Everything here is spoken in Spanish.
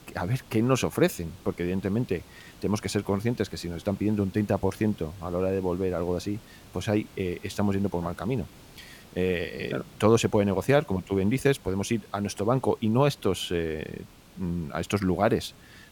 a ver qué nos ofrecen, porque evidentemente tenemos que ser conscientes que si nos están pidiendo un 30% a la hora de volver algo de así, pues ahí eh, estamos yendo por mal camino. Eh, claro. Todo se puede negociar, como tú bien dices, podemos ir a nuestro banco y no a estos, eh, a estos lugares,